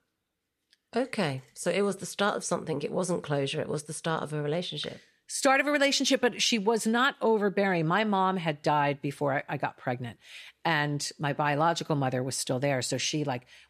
okay so it was the start of something it wasn't closure it was the start of a relationship start of a relationship but she was not overbearing my mom had died before i got pregnant and my biological mother was still there so she like